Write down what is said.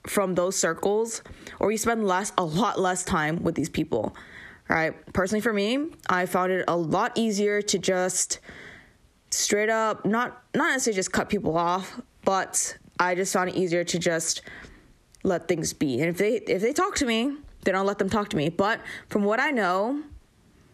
from those circles or you spend less a lot less time with these people, right? Personally for me, I found it a lot easier to just straight up not not necessarily just cut people off, but I just found it easier to just let things be and if they if they talk to me they don't let them talk to me but from what i know